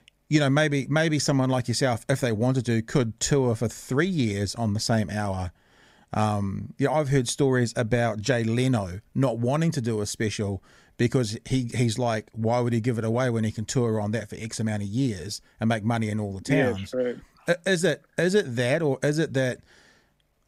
You know, maybe maybe someone like yourself, if they wanted to, could tour for three years on the same hour. Um, yeah, you know, I've heard stories about Jay Leno not wanting to do a special because he, he's like, why would he give it away when he can tour on that for x amount of years and make money in all the towns? Yeah, is it is it that or is it that